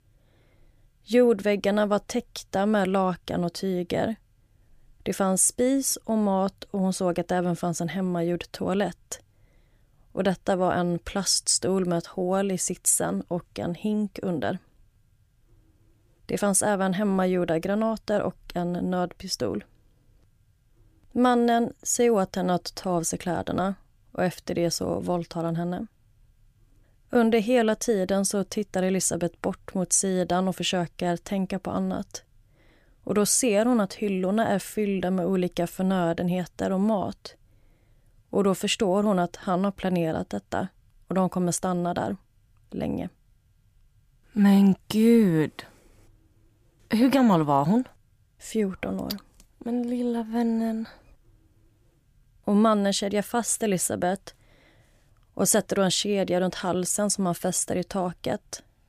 Jordväggarna var täckta med lakan och tyger. Det fanns spis och mat och hon såg att det även fanns en hemmagjord toalett. Och detta var en plaststol med ett hål i sitsen och en hink under. Det fanns även hemmagjorda granater och en nödpistol. Mannen säger åt henne att ta av sig kläderna och efter det så våldtar han henne. Under hela tiden så tittar Elisabeth bort mot sidan och försöker tänka på annat. Och då ser hon att hyllorna är fyllda med olika förnödenheter och mat och då förstår hon att han har planerat detta och de kommer stanna där länge. Men gud! Hur gammal var hon? 14 år. Men lilla vännen. Och mannen kedjar fast Elisabeth och sätter då en kedja runt halsen som han fäster i taket